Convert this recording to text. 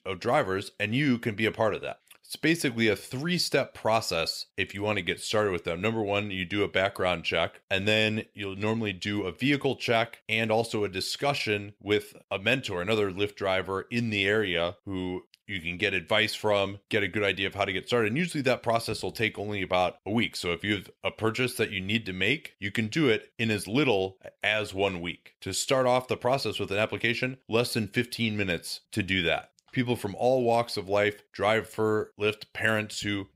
of drivers, and you can be a part of that. It's basically a three step process if you want to get started with them. Number one, you do a background check, and then you'll normally do a vehicle check and also a discussion with a mentor, another Lyft driver in the area who you can get advice from, get a good idea of how to get started. And usually that process will take only about a week. So if you have a purchase that you need to make, you can do it in as little as one week. To start off the process with an application, less than 15 minutes to do that. People from all walks of life drive for Lyft parents who